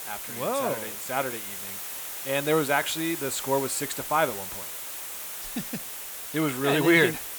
afternoon, Whoa. Saturday Saturday evening, and there was actually the score was six to five at one point. It was really weird.